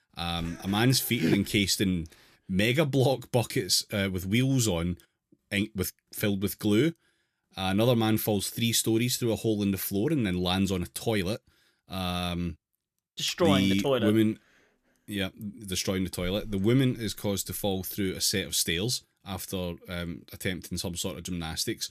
Um, a man's feet are encased in mega block buckets uh, with wheels on, ink with filled with glue. Another man falls three stories through a hole in the floor and then lands on a toilet. Um, destroying the, the toilet. Woman, yeah, destroying the toilet. The woman is caused to fall through a set of stairs after um, attempting some sort of gymnastics.